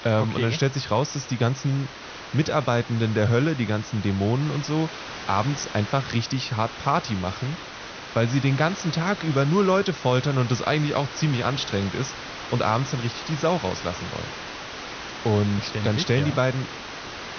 okay. Und dann stellt sich raus, dass die ganzen Mitarbeitenden der Hölle, die ganzen Dämonen und so, abends einfach richtig hart Party machen weil sie den ganzen Tag über nur Leute foltern und das eigentlich auch ziemlich anstrengend ist und abends dann richtig die Sau rauslassen wollen. Und Beständig, dann stellen ja. die beiden,